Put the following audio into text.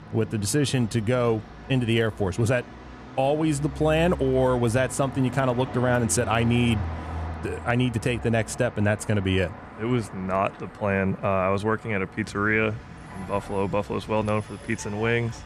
With the decision to go into the air force, was that always the plan, or was that something you kind of looked around and said, "I need, to, I need to take the next step," and that's going to be it? It was not the plan. Uh, I was working at a pizzeria in Buffalo. Buffalo is well known for the pizza and wings,